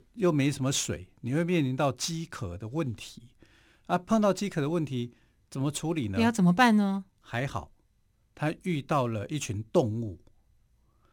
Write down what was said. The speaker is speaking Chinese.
又没什么水，你会面临到饥渴的问题，啊，碰到饥渴的问题怎么处理呢？你要怎么办呢？还好，他遇到了一群动物